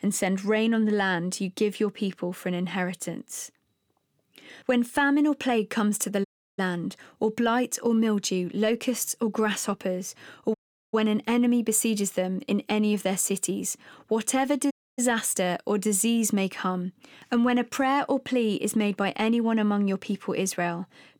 and send rain on the land you give your people for an inheritance when famine or plague comes to the land, or blight or mildew, locusts or grasshoppers, or when an enemy besieges them in any of their cities, whatever disaster or disease may come, and when a prayer or plea is made by anyone among your people Israel,